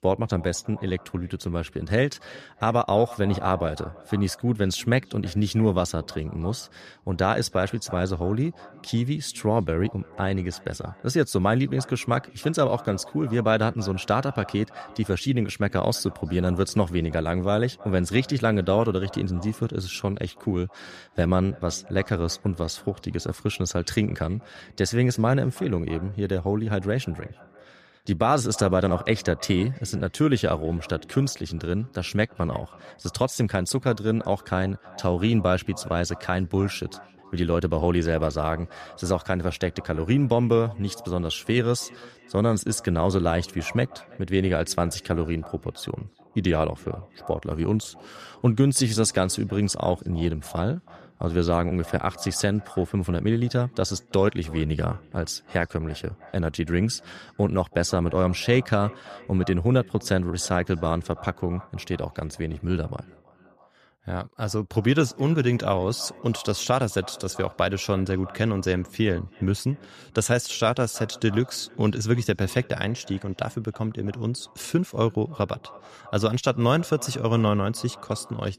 macht, am besten Elektrolyte zum Beispiel enthält, aber auch, wenn ich arbeite, finde ich es gut, wenn es schmeckt und ich nicht nur Wasser trinken muss, und da ist beispielsweise Holy Kiwi Strawberry um einiges besser. Das ist jetzt so mein Lieblingsgeschmack, ich finde es aber auch ganz cool, wir beide hatten so ein Starterpaket, die verschiedenen Geschmäcker auszuprobieren, dann wird es noch weniger langweilig. Und wenn es richtig lange dauert oder richtig intensiv wird, ist es schon echt cool, wenn man was Leckeres und was Fruchtiges, Erfrischendes halt trinken kann. Deswegen ist meine Empfehlung eben hier der Holy Hydration Drink. Die Basis ist dabei dann auch echter Tee. Es sind natürliche Aromen statt künstlichen drin. Das schmeckt man auch. Es ist trotzdem kein Zucker drin, auch kein Taurin beispielsweise, kein Bullshit die Leute bei Holy selber sagen, es ist auch keine versteckte Kalorienbombe, nichts besonders Schweres, sondern es ist genauso leicht wie schmeckt, mit weniger als 20 Kalorien pro Portion. Ideal auch für Sportler wie uns. Und günstig ist das Ganze übrigens auch in jedem Fall. Also wir sagen ungefähr 80 Cent pro 500 Milliliter. Das ist deutlich weniger als herkömmliche Energy Drinks. Und noch besser mit eurem Shaker und mit den 100% recycelbaren Verpackungen entsteht auch ganz wenig Müll dabei. Ja, also probiert es unbedingt aus und das Starter-Set, das wir auch beide schon sehr gut kennen und sehr empfehlen müssen, das heißt Starter-Set Deluxe und ist wirklich der perfekte Einstieg und dafür bekommt ihr mit uns 5 Euro Rabatt. Also anstatt 49,99 Euro kosten euch